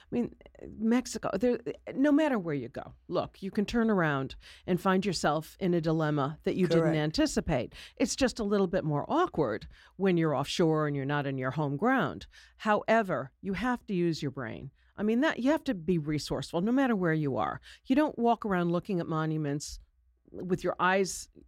i mean mexico there, no matter where you go look you can turn around and find yourself in a dilemma that you Correct. didn't anticipate it's just a little bit more awkward when you're offshore and you're not in your home ground however you have to use your brain i mean that you have to be resourceful no matter where you are you don't walk around looking at monuments with your eyes,